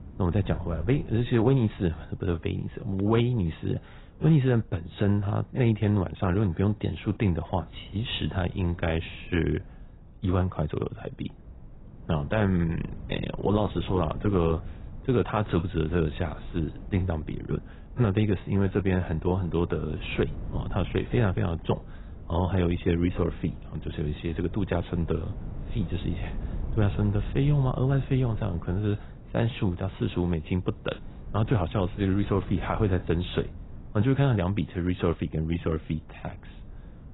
我们再讲回来，威而且威尼斯人不是威尼斯人，威尼斯威尼斯人本身，他那一天晚上，如果你不用点数定的话，其实它应该是一万块左右台币啊。但，哎、欸，我老实说啊，这个这个它值不值得这个价是另当别论。那 Vegas 因为这边很多很多的税啊、哦，它税非常非常重，然后还有一些 r e s o u r c e fee 啊，就是有一些这个度假村的 fee 就是一些度假村的费用吗？额外费用这样，可能是三十五到四十五美金不等。然后最好笑的是这个 r e s o u r c e fee 还会在增税啊，就会看到两笔，个 r e s o u r c e fee 跟 r e s o u r c e fee tax，